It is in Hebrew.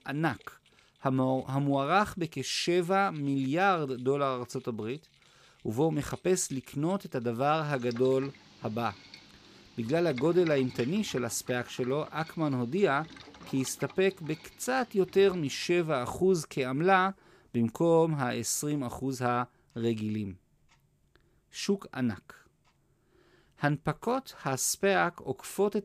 ענק, המוערך בכ-7 מיליארד דולר ארצות הברית, ובו מחפש לקנות את הדבר הגדול הבא. בגלל הגודל האימתני של הספאק שלו, אקמן הודיע כי הסתפק בקצת יותר מ-7% כעמלה, במקום ה-20% הרגילים. שוק ענק הנפקות הספאק עוקפות את